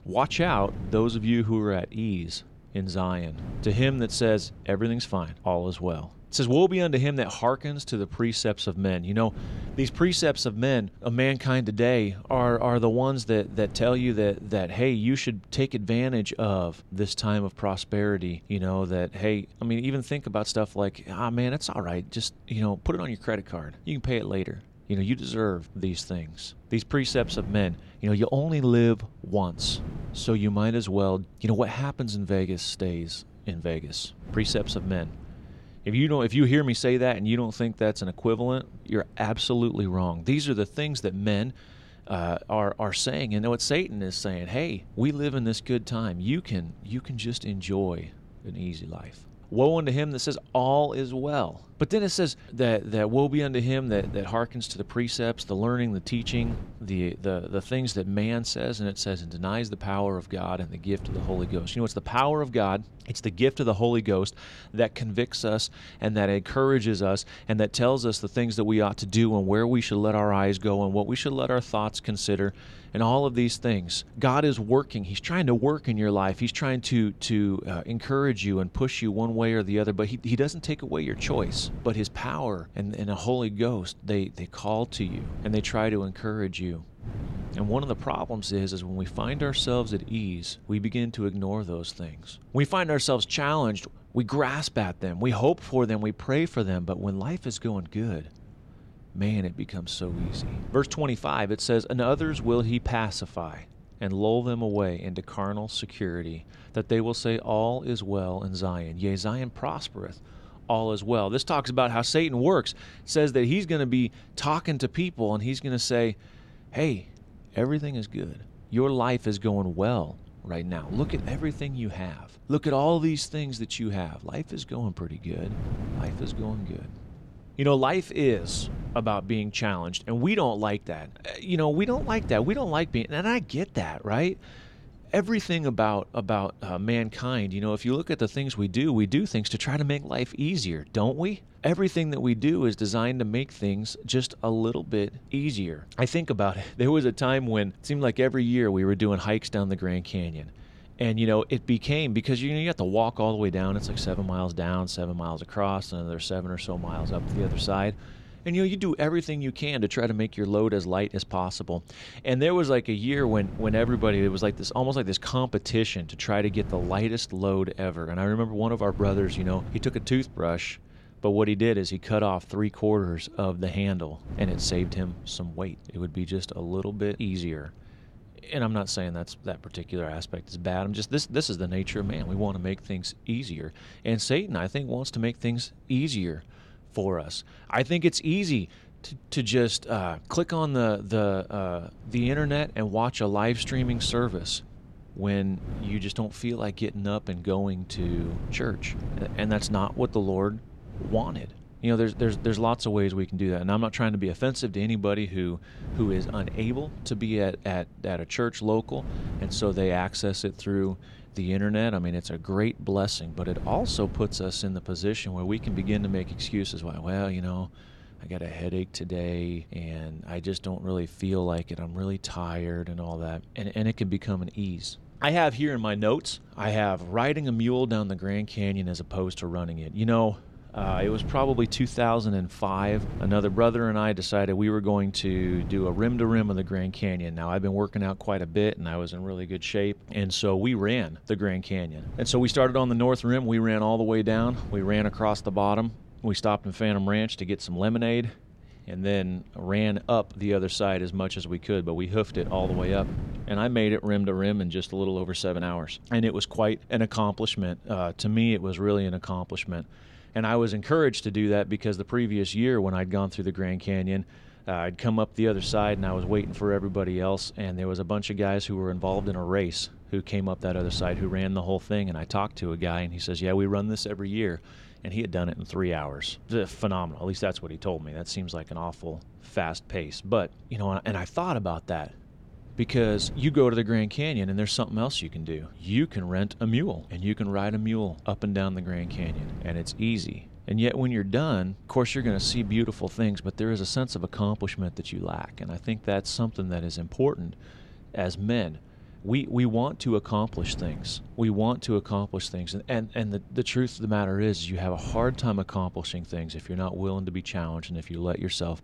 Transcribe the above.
Watch out, those of you who are at ease in Zion. To him that says everything's fine, all is well. It Says woe be unto him that hearkens to the precepts of men. You know, these precepts of men of mankind today are are the ones that that tell you that that hey, you should take advantage of this time of prosperity. You know that hey, I mean even think about stuff like ah man, it's all right. Just you know, put it on your credit card. You can pay it later. You know, you deserve these things. These precepts of men. You know, you only live once so you might as well you know what happens in vegas stays in vegas precepts of men if you don't, if you hear me say that and you don't think that's an equivalent you're absolutely wrong these are the things that men uh, are, are saying and you know, what satan is saying hey we live in this good time you can you can just enjoy an easy life woe unto him that says all is well but then it says that, that woe we'll be unto him that, that hearkens to the precepts, the learning, the teaching, the, the, the things that man says. And it says, and denies the power of God and the gift of the Holy Ghost. You know, it's the power of God, it's the gift of the Holy Ghost that convicts us and that encourages us and that tells us the things that we ought to do and where we should let our eyes go and what we should let our thoughts consider and all of these things. God is working. He's trying to work in your life. He's trying to, to uh, encourage you and push you one way or the other, but He, he doesn't take away your choice but his power and the and holy ghost they, they call to you and they try to encourage you and one of the problems is, is when we find ourselves at ease we begin to ignore those things we find ourselves challenged we grasp at them we hope for them we pray for them but when life is going good man it becomes so easy. verse twenty five it says and others will he pacify and lull them away into carnal security that they will say all is well in zion yea zion prospereth as well this talks about how satan works says that he's going to be talking to people and he's going to say hey everything is good your life is going well right now look at everything you have look at all these things that you have life is going pretty good life is going good you know life is about being challenged and we don't like that you know we don't like that we don't like being and i get that right everything about about uh, mankind you know if you look at the things we do we do things to try to make life easier don't we everything that we do is designed to make things just a little bit easier i think about it there was a time when it seemed like every year we were doing hikes down the grand canyon and you know it became because you, you know you have to walk all the way down it's like 7 miles down 7 miles across another 7 or so miles up the other side and you know, you do everything you can to try to make your load as light as possible. And there was like a year when when everybody it was like this almost like this competition to try to get the lightest load ever. And I remember one of our brothers, you know, he took a toothbrush, but what he did is he cut off three quarters of the handle and it saved him some weight. It would be just a little bit easier. And I'm not saying that's that particular aspect is bad. I'm just this this is the nature of man. We want to make things easier. And Satan, I think, wants to make things easier. For us, I think it's easy to, to just uh, click on the the, uh, the internet and watch a live streaming service when you just don't feel like getting up and going to church. And that's not what the Lord wanted. You know, there's there's there's lots of ways we can do that. And I'm not trying to be offensive to anybody who who is unable to be at at at a church local and so they access it through the internet. I mean, it's a great blessing, but it also puts us in the position where we can begin to make excuses why, well, you know, I got a headache today and I just don't really feel like it. I'm really tired and all that. And and it can become an ease. I have here in my notes, I have riding a mule down the Grand Canyon as opposed to running it. You know, uh, it was probably 2005. Another brother and I decided we were going to do a rim to rim of the Grand Canyon. Now, I've been working out quite a bit and I was in really good shape. And so we ran the Grand Canyon. And so we started on the north rim. We ran all the way down. We ran across the bottom. We stopped in Phantom Ranch to get some lemonade and then ran up the other side as much as we could, but we hoofed it all the way up. And I made it rim to rim in just a little over seven hours. And it was quite an accomplishment. Uh, to me, it was really an accomplishment. And I was encouraged to do that because the previous year, when I'd gone through the Grand Canyon, uh, I'd come up the other side and I was waiting for everybody else. And there was a bunch of guys who were involved in a race who came up that other side who ran the whole thing. And I talked to a guy and he says, Yeah, we run this every year. And he had done it in three hours. Phenomenal. At least that's what he told me. That seems like an awful fast pace. But, you know, and I thought about that. Because you go to the Grand Canyon and there's something else you can do. You can rent a mule and you can ride a mule up and down the Grand Canyon and it's easy. And yet, when you're done, of course, you're going to see beautiful things, but there is a sense of accomplishment that you lack. And I think that's something that is important as men. We, we want to accomplish things. We want to accomplish things. And, and, and the, the truth of the matter is, you have a hard time accomplishing things if you're not willing to be challenged and if you let yourself